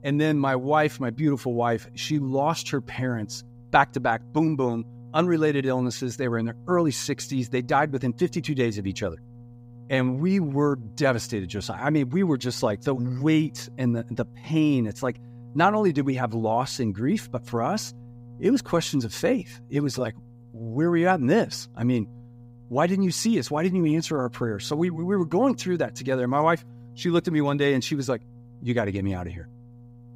And then my wife, my beautiful wife, she lost her parents back to back, boom, boom, unrelated illnesses. They were in their early 60s. They died within 52 days of each other. And we were devastated, Josiah. I mean, we were just like the mm-hmm. weight and the, the pain. It's like not only did we have loss and grief, but for us, it was questions of faith. It was like, where are we at in this i mean why didn't you see us why didn't you answer our prayers so we we were going through that together my wife she looked at me one day and she was like you got to get me out of here